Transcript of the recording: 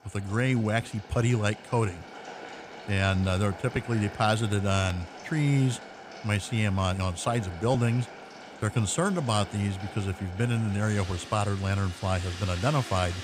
with a gray waxy putty-like coating. And uh, they're typically deposited on trees. You might see them on, you know, on sides of buildings. They're concerned about these because if you've been in an area where spotted lanternfly has been identified,